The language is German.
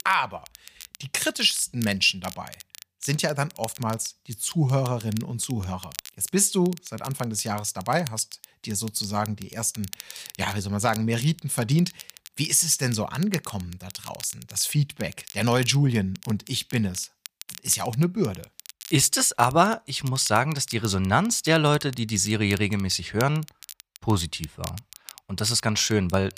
aber. Die kritischsten Menschen dabei sind ja dann oftmals die Zuhörerinnen und Zuhörer. Jetzt bist du seit Anfang des Jahres dabei, hast dir sozusagen die ersten, ja, wie soll man sagen, Meriten verdient. Wie ist es denn so angekommen da draußen? Das Feedback, der neue Julian und ich bin es, ist ja auch eine Bürde. Ist es aber, ich muss sagen, dass die Resonanz der Leute, die die Serie regelmäßig hören, positiv war. Und das ist ganz schön, weil